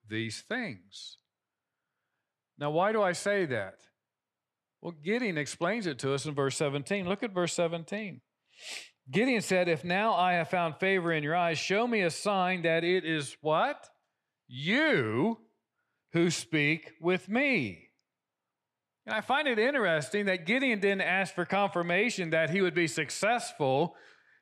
these things. Now, why do I say that? Well, Gideon explains it to us in verse 17. Look at verse 17. Gideon said, If now I have found favor in your eyes, show me a sign that it is what? You who speak with me. And I find it interesting that Gideon didn't ask for confirmation that he would be successful